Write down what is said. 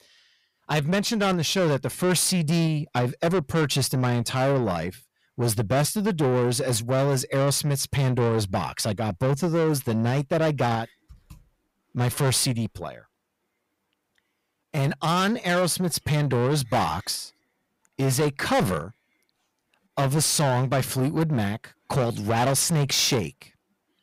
I've mentioned on the show that the first CD I've ever purchased in my entire life was The Best of the Doors as well as Aerosmith's Pandora's Box. I got both of those the night that I got my first CD player. And on Aerosmith's Pandora's Box is a cover of a song by Fleetwood Mac called Rattlesnake Shake.